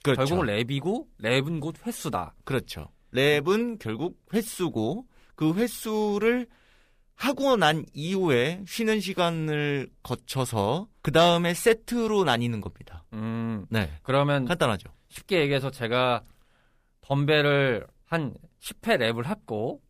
그렇죠. 결국 랩이고 랩은 곧 횟수다. 그렇죠. 랩은 결국 횟수고 그 횟수를 하고 난 이후에 쉬는 시간을 거쳐서 그다음에 세트로 나뉘는 겁니다. 음. 네. 그러면 간단하죠. 쉽게 얘기해서 제가 덤벨을 한 10회 랩을 했고